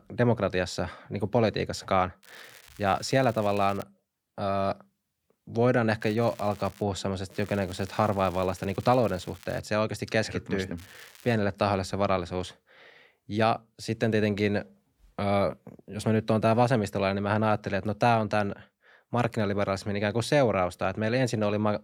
demokratiassa, niin politiikassakaan. Ja siellä tavallaan. Öö, voidaan ehkä jo alkaa puhua semmoisesta jokinäköisestä harvainvallasta niin talouden suhteen, että se oikeasti keskittyy pienelle taholle se varallisuus. Ja sitten tietenkin, äh, jos nyt on tämä vasemmistolla, niin mä ajattelin, että no tämä on tämän markkinaliberalismin ikään kuin seurausta, että meillä ensin oli ma-